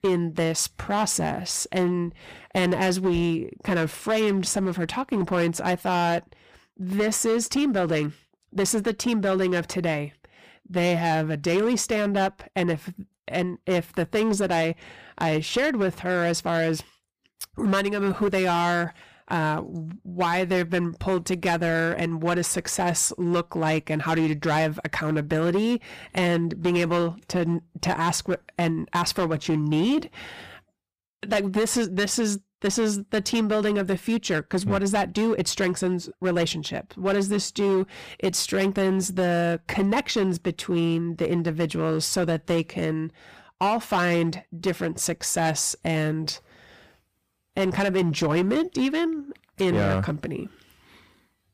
in this process and and as we kind of framed some of her talking points i thought this is team building. This is the team building of today. They have a daily stand up, and if and if the things that I I shared with her as far as reminding them of who they are, uh, why they've been pulled together, and what does success look like, and how do you drive accountability, and being able to to ask what and ask for what you need, like this is this is. This is the team building of the future because what does that do it strengthens relationship. What does this do it strengthens the connections between the individuals so that they can all find different success and and kind of enjoyment even in yeah. their company.